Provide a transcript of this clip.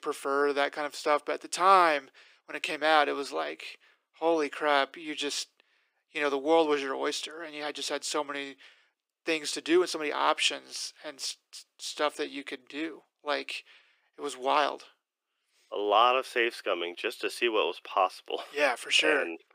prefer that kind of stuff. But at the time when it came out, it was like holy crap! You just you know the world was your oyster, and you had just had so many things to do and so many options and st- stuff that you could do. Like it was wild. A lot of saves scumming just to see what was possible. Yeah, for sure. And,